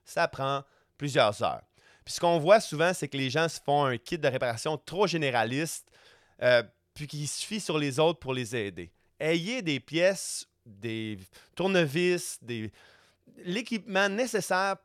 ça prend plusieurs heures. Puis ce qu'on voit souvent, c'est que les gens se font un kit de réparation trop généraliste euh, puis qu'il suffit sur les autres pour les aider. Ayez des pièces, des tournevis, des... l'équipement nécessaire